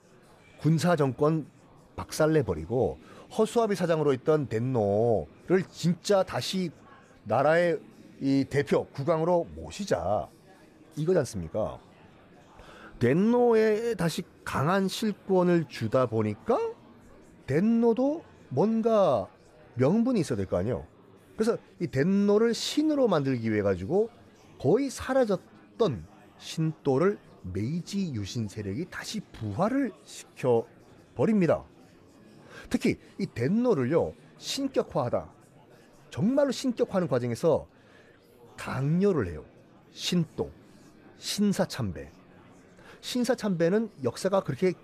군사정권 박살내버리고, 허수아비 사장으로 있던 덴노를 진짜 다시, 나라의 이 대표 국왕으로 모시자 이거지 않습니까? 덴노에 다시 강한 실권을 주다 보니까 덴노도 뭔가 명분이 있어야 될거 아니에요. 그래서 이 덴노를 신으로 만들기 위해 가지고 거의 사라졌던 신도를 메이지 유신 세력이 다시 부활을 시켜 버립니다. 특히 이 덴노를요. 신격화하다. 정말로 신격화하는 과정에서 강요를 해요. 신도, 신사 참배. 신사 참배는 역사가 그렇게